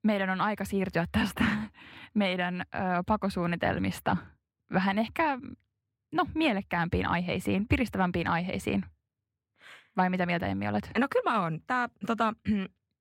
meidän on aika siirtyä tästä meidän ö, pakosuunnitelmista vähän ehkä no, mielekkäämpiin aiheisiin, piristävämpiin aiheisiin. Vai mitä mieltä Emmi olet? No kyllä mä olen. Tämä tota,